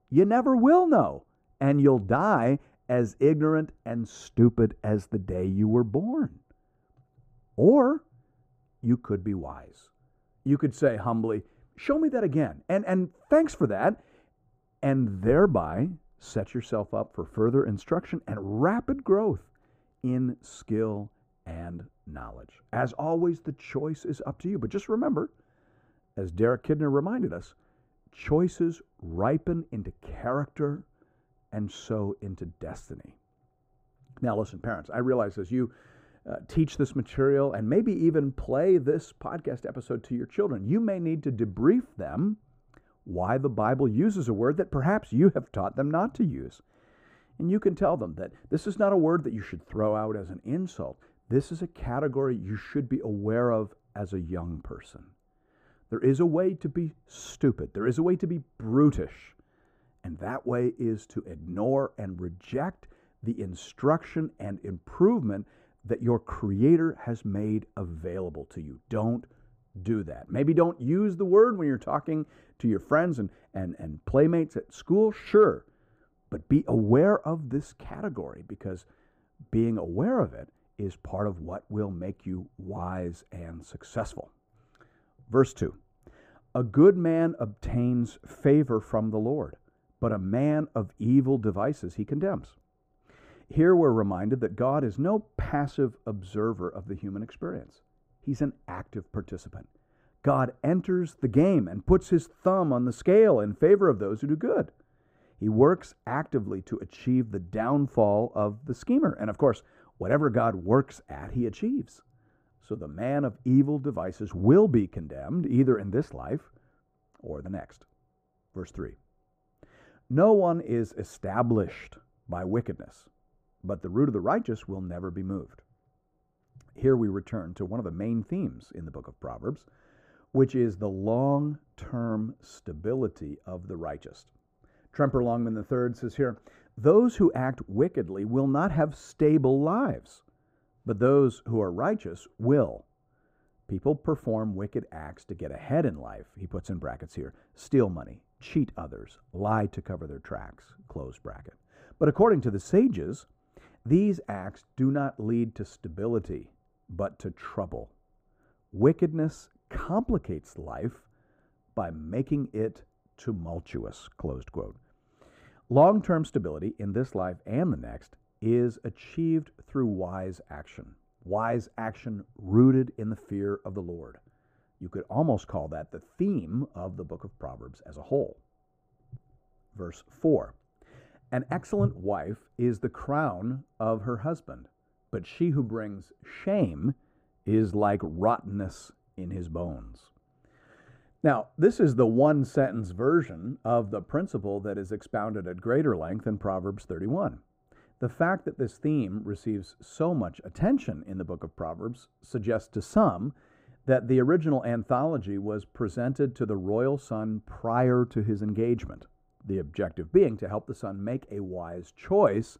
you never will know. And you'll die as ignorant and stupid as the day you were born. Or you could be wise. You could say humbly, show me that again. And and thanks for that. And thereby set yourself up for further instruction and rapid growth in skill and and knowledge. As always, the choice is up to you. But just remember, as Derek Kidner reminded us, choices ripen into character and so into destiny. Now, listen, parents, I realize as you uh, teach this material and maybe even play this podcast episode to your children, you may need to debrief them why the Bible uses a word that perhaps you have taught them not to use. And you can tell them that this is not a word that you should throw out as an insult. This is a category you should be aware of as a young person. There is a way to be stupid. There is a way to be brutish. And that way is to ignore and reject the instruction and improvement that your creator has made available to you. Don't do that. Maybe don't use the word when you're talking to your friends and, and, and playmates at school. Sure. But be aware of this category because being aware of it. Is part of what will make you wise and successful. Verse 2 A good man obtains favor from the Lord, but a man of evil devices he condemns. Here we're reminded that God is no passive observer of the human experience, he's an active participant. God enters the game and puts his thumb on the scale in favor of those who do good. He works actively to achieve the downfall of the schemer. And of course, Whatever God works at, he achieves. So the man of evil devices will be condemned either in this life or the next. Verse 3 No one is established by wickedness, but the root of the righteous will never be moved. Here we return to one of the main themes in the book of Proverbs, which is the long term stability of the righteous. Tremper Longman III says here, those who act wickedly will not have stable lives, but those who are righteous will. People perform wicked acts to get ahead in life. He puts in brackets here: steal money, cheat others, lie to cover their tracks. Close bracket. But according to the sages, these acts do not lead to stability, but to trouble. Wickedness complicates life by making it. Tumultuous, closed quote. Long-term stability in this life and the next is achieved through wise action. Wise action rooted in the fear of the Lord. You could almost call that the theme of the book of Proverbs as a whole. Verse 4: An excellent wife is the crown of her husband, but she who brings shame is like rottenness in his bones. Now, this is the one sentence version of the principle that is expounded at greater length in Proverbs 31. The fact that this theme receives so much attention in the book of Proverbs suggests to some that the original anthology was presented to the royal son prior to his engagement, the objective being to help the son make a wise choice